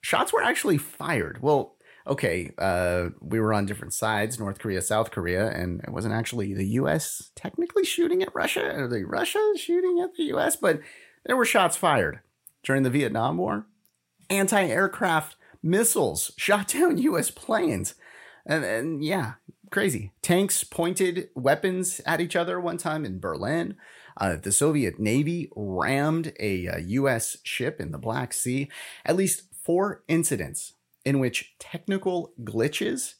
shots were actually fired. Well, okay, uh, we were on different sides North Korea, South Korea, and it wasn't actually the US technically shooting at Russia, or the Russia shooting at the US, but there were shots fired. During the Vietnam War, anti aircraft missiles shot down U.S. planes. And, and yeah, crazy. Tanks pointed weapons at each other one time in Berlin. Uh, the Soviet Navy rammed a, a U.S. ship in the Black Sea. At least four incidents in which technical glitches